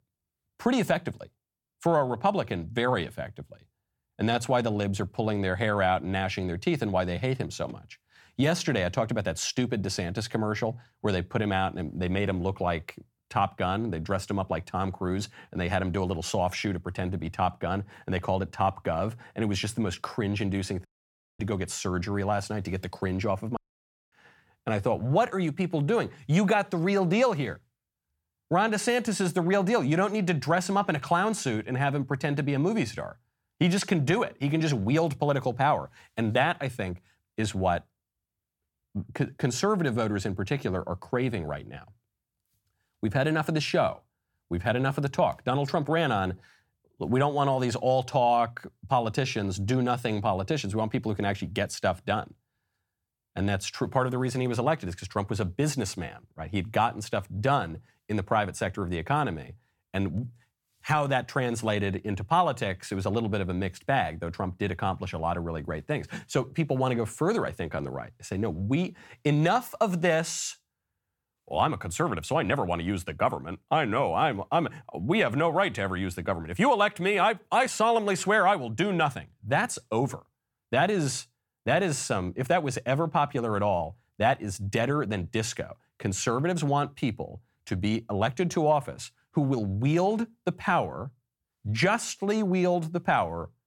pretty effectively, for a republican very effectively. and that's why the libs are pulling their hair out and gnashing their teeth and why they hate him so much. Yesterday, I talked about that stupid DeSantis commercial where they put him out and they made him look like Top Gun. They dressed him up like Tom Cruise and they had him do a little soft shoe to pretend to be Top Gun and they called it Top Gov. And it was just the most cringe inducing thing had to go get surgery last night to get the cringe off of my And I thought, what are you people doing? You got the real deal here. Ron DeSantis is the real deal. You don't need to dress him up in a clown suit and have him pretend to be a movie star. He just can do it. He can just wield political power. And that, I think, is what conservative voters in particular, are craving right now. We've had enough of the show. We've had enough of the talk. Donald Trump ran on, we don't want all these all talk politicians, do nothing politicians. We want people who can actually get stuff done. And that's true. Part of the reason he was elected is because Trump was a businessman, right? He'd gotten stuff done in the private sector of the economy. And- how that translated into politics, it was a little bit of a mixed bag, though Trump did accomplish a lot of really great things. So people want to go further, I think, on the right. They say, No, we, enough of this. Well, I'm a conservative, so I never want to use the government. I know, I'm, I'm, we have no right to ever use the government. If you elect me, I, I solemnly swear I will do nothing. That's over. That is, that is some, if that was ever popular at all, that is deader than disco. Conservatives want people to be elected to office. Who will wield the power, justly wield the power